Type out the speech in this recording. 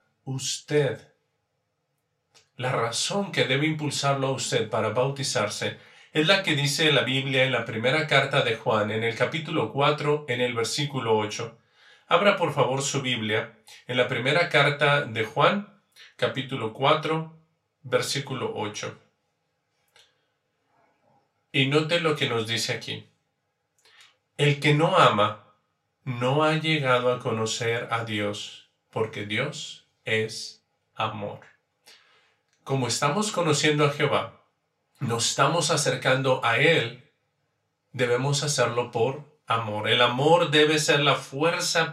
usted? La razón que debe impulsarlo a usted para bautizarse... Es la que dice la Biblia en la primera carta de Juan, en el capítulo 4, en el versículo 8. Abra por favor su Biblia en la primera carta de Juan, capítulo 4, versículo 8. Y note lo que nos dice aquí. El que no ama no ha llegado a conocer a Dios, porque Dios es amor. Como estamos conociendo a Jehová, nos estamos acercando a Él, debemos hacerlo por amor. El amor debe ser la fuerza